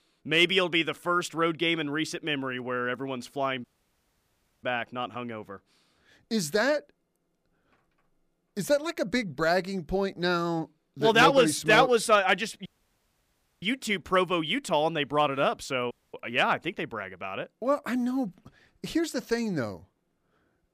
Maybe it'll be the first road game in recent memory where everyone's flying back not hungover. Is that is that like a big bragging point now? That well that was smoked. that was uh, I just YouTube Provo Utah and they brought it up so yeah I think they brag about it. Well I know here's the thing though